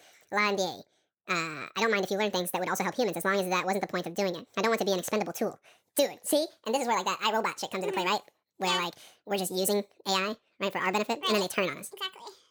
La Mda, uh, I don't mind if you learn things that would also help humans as long as that wasn't the point of doing it. I don't want to be an expendable tool, dude. See, and this is where like that iRobot shit comes mm-hmm. into play, right? Where yeah. like. We're just using AI, right, for our benefit, right. and then they turn on us. Exactly.